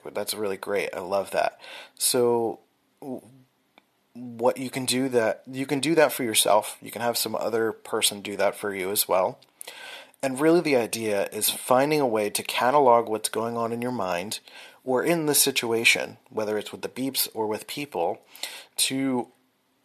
That's really great. I love that. So, what you can do that you can do that for yourself. You can have some other person do that for you as well. And really, the idea is finding a way to catalog what's going on in your mind or in the situation, whether it's with the beeps or with people, to